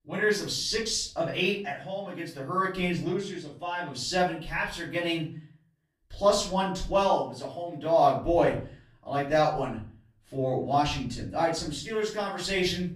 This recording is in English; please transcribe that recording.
winners of six of eight at home against the Hurricanes, losers of five of seven. Caps are getting plus 112 as a home dog. Boy, I like that one for Washington. All right, some Steelers conversation